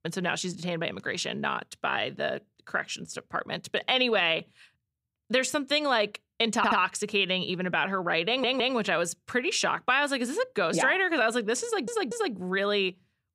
and so now she's detained by immigration not by the corrections department but anyway there's something like intoxicating even about her writing which I was pretty shocked by. I was like is this a ghostwriter yeah. because I was like this is like really